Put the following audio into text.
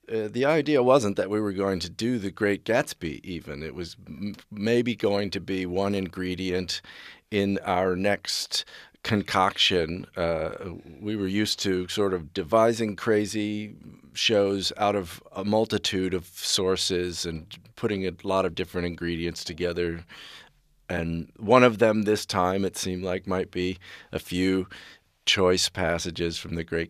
uh, the idea wasn't that we were going to do The Great Gatsby, even. It was m- maybe going to be one ingredient in our next. Concoction. Uh, we were used to sort of devising crazy shows out of a multitude of sources and putting a lot of different ingredients together. And one of them, this time, it seemed like might be a few choice passages from The